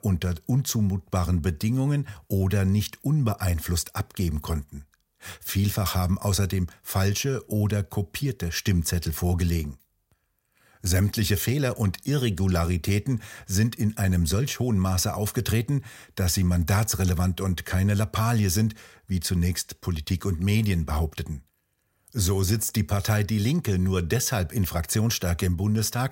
unter unzumutbaren Bedingungen oder nicht unbeeinflusst abgeben konnten. Vielfach haben außerdem falsche oder kopierte Stimmzettel vorgelegen. Sämtliche Fehler und Irregularitäten sind in einem solch hohen Maße aufgetreten, dass sie mandatsrelevant und keine Lappalie sind, wie zunächst Politik und Medien behaupteten. So sitzt die Partei Die Linke nur deshalb in Fraktionsstärke im